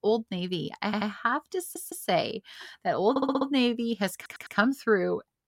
Old Navy. I have to say that Old Navy has come through.